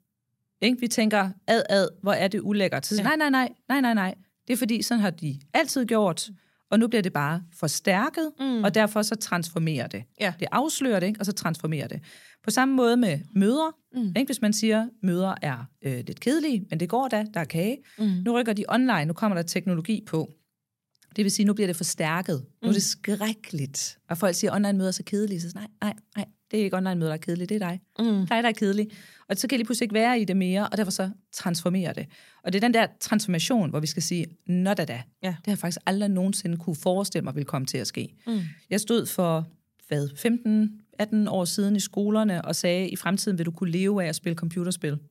Ikke? Vi tænker, ad, ad, hvor er det ja. nej, nej, nej Nej, nej, nej. Det er fordi, sådan har de altid gjort. Og nu bliver det bare forstærket, mm. og derfor så transformerer det. Yeah. Det afslører det, ikke? og så transformerer det. På samme måde med møder. Mm. Hvis man siger, møder er øh, lidt kedelige, men det går da, der kan mm. Nu rykker de online, nu kommer der teknologi på. Det vil sige, nu bliver det forstærket. Mm. Nu er det skrækkeligt. Og folk siger, at online møder er så kedelige. Så sådan, nej, nej, nej. Det er ikke åndegnmøder, der er kedelige. Det er dig. Nej, mm. det er, der er kedeligt. Og så kan de pludselig ikke være i det mere, og derfor så transformere det. Og det er den der transformation, hvor vi skal sige, nå da da, det har jeg faktisk aldrig nogensinde kunne forestille mig, ville komme til at ske. Mm. Jeg stod for, hvad, 15-18 år siden i skolerne, og sagde, i fremtiden vil du kunne leve af at spille computerspil.